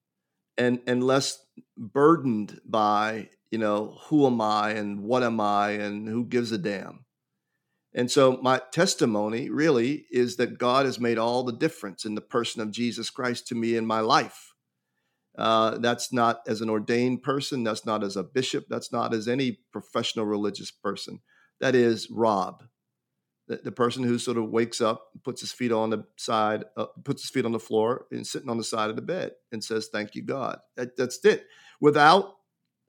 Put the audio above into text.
and and less. Burdened by, you know, who am I and what am I and who gives a damn. And so, my testimony really is that God has made all the difference in the person of Jesus Christ to me in my life. Uh, that's not as an ordained person, that's not as a bishop, that's not as any professional religious person. That is Rob, the, the person who sort of wakes up, and puts his feet on the side, uh, puts his feet on the floor and sitting on the side of the bed and says, Thank you, God. That, that's it. Without